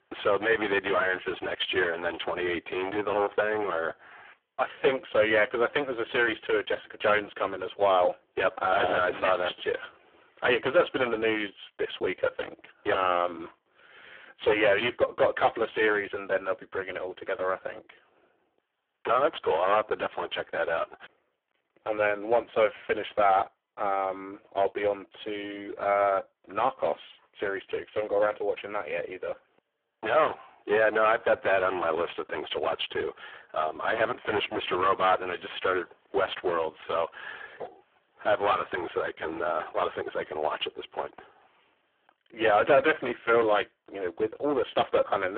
so maybe they do iron fist next year and then 2018 do the whole thing or i think so yeah because i think there's a series two of jessica jones coming as well yep uh, i know i saw that yeah oh yeah because that's been in the news this week i think yeah um so yeah, you've got got a couple of series, and then they'll be bringing it all together, I think. Oh, that's cool! I'll have to definitely check that out. And then once I've finished that, um, I'll be on to uh, Narcos series two because I haven't got around to watching that yet either. No, yeah, no, I've got that on my list of things to watch too. Um, I haven't finished Mr. Robot, and I just started Westworld, so I have a lot of things that I can uh, a lot of things I can watch at this point yeah i definitely feel like you know with all the stuff that kind of